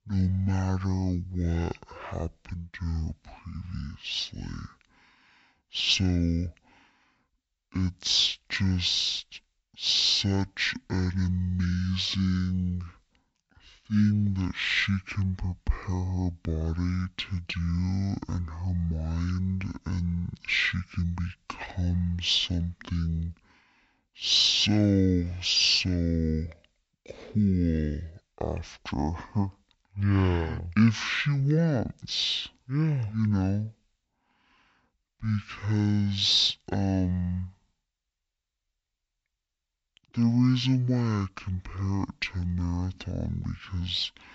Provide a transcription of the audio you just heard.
no matter what happened to her previously so it's just such an amazing Thing that she can prepare her body to do and her mind and she can become something so so cool after yeah if she wants. Yeah. You know? Because um the reason why I compare it to a marathon because